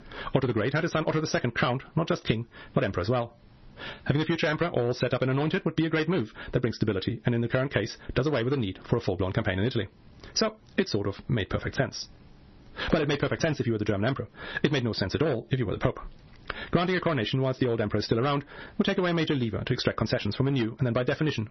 Otto the Great had his son Otto II crowned not just king, but emperor as well. Having the future emperor all set up and anointed would be a great move that brings stability and, in the current case, does away with the need for a full blown campaign in Italy. So, it sort of made perfect sense. well, it made perfect sense if you were the german emperor. it made no sense at all if you were the pope. granting a coronation whilst the old emperor is still around would take away a major lever to extract concessions from a new and then by definition